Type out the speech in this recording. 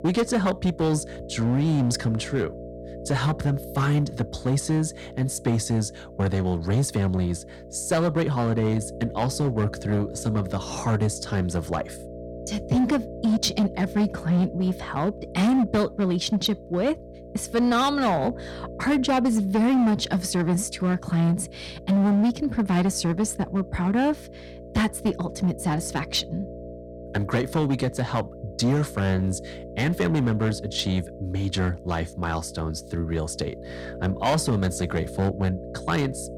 We get to help people's dreams come true, to help them find the places and spaces where they will raise families, celebrate holidays, and also work through some of the hardest times of life to think of each and every client we've helped and built relationship with is phenomenal our job is very much of service to our clients and when we can provide a service that we're proud of that's the ultimate satisfaction I'm grateful we get to help dear friends and family members achieve major life milestones through real estate. I'm also immensely grateful when clients